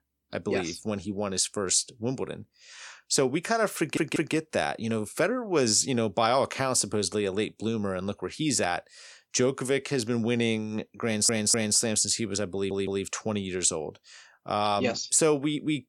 I believe yes. when he won his first Wimbledon. So we kind of forget that. You know, Federer was, you know, by all accounts supposedly a late bloomer and look where he's at. Djokovic has been winning Grand Slam since he was, I believe, 20 years old. Um yes. so we we